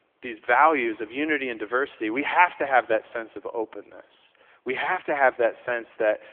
these values of unity and diversity, we have to have that sense of openness. We have to have that sense that.